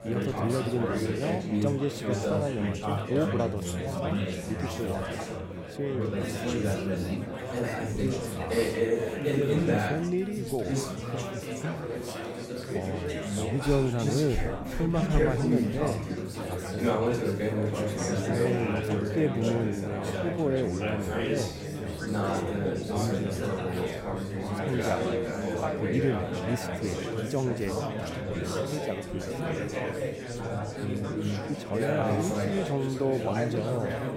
이어서 들려드린 곡은요. 이정재 씨가 출연한 영화죠. 오브라더스에서 뷰티풀 원스 스웨이드의 노래였습니다. 와, 이게 무슨 일이고? 어, 나무지연상을 설마설마 했는데 받았습니다. 이번에 여섯 개 부문의 후보에 올랐는데, 네, 그 중에 나무지연상, 수상자, 그이름의 리스트에, 이정재라는 그세 글자가 불렸습니다. 음, 그 전에 한 일주일 정도 먼저